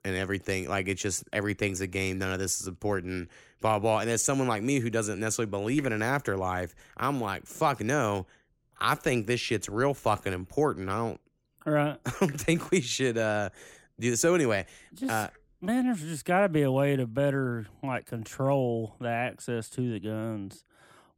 And everything like it's just everything's a game, none of this is important, blah, blah blah. And as someone like me who doesn't necessarily believe in an afterlife, I'm like, fuck no. I think this shit's real fucking important. I don't right. I don't think we should uh do this. so anyway. Just, uh, man, there's just gotta be a way to better like control the access to the guns